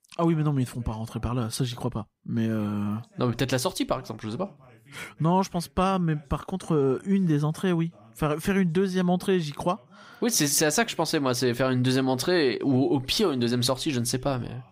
Ah oui mais non mais ils ne font pas rentrer par là, ça j'y crois pas. Mais euh... non mais peut-être la sortie par exemple, je ne sais pas. Non je ne pense pas mais par contre une des entrées oui. Faire, faire une deuxième entrée j'y crois. Oui c'est, c'est à ça que je pensais moi c'est faire une deuxième entrée ou au pire une deuxième sortie je ne sais pas mais.